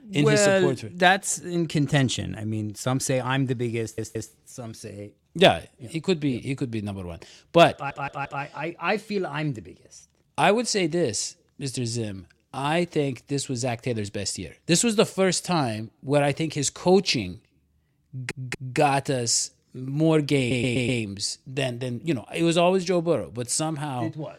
in well, his support. Well, that's in contention. I mean, some say I'm the biggest. Some say yeah, you know, he could be. You know. He could be number one. But I, I, I feel I'm the biggest. I would say this, Mr. Zim. I think this was Zach Taylor's best year. This was the first time where I think his coaching got us more games than than you know. It was always Joe Burrow, but somehow it